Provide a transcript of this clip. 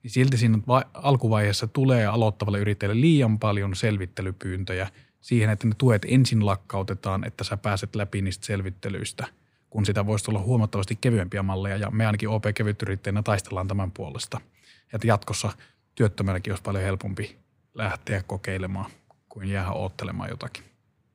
niin silti siinä va- alkuvaiheessa tulee aloittavalle yrittäjälle liian paljon selvittelypyyntöjä siihen, että ne tuet ensin lakkautetaan, että sä pääset läpi niistä selvittelyistä, kun sitä voisi olla huomattavasti kevyempiä malleja. Ja me ainakin op yrittäjänä taistellaan tämän puolesta. Että jatkossa työttömänäkin olisi paljon helpompi lähteä kokeilemaan kuin jäädä oottelemaan jotakin.